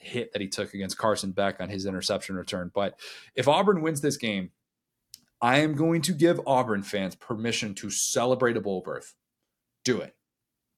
hit that he took against Carson Beck on his interception return. But if Auburn wins this game, I am going to give Auburn fans permission to celebrate a bowl berth. Do it.